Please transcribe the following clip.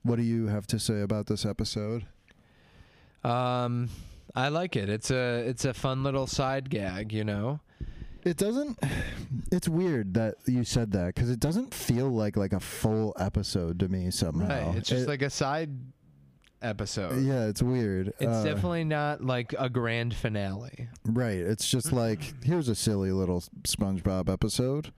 what do you have to say about this episode? Um, I like it. It's a it's a fun little side gag, you know. It doesn't. It's weird that you said that because it doesn't feel like like a full episode to me somehow. Right, it's just it, like a side. Episode. Yeah, it's weird. It's uh, definitely not like a grand finale, right? It's just mm-hmm. like here's a silly little SpongeBob episode.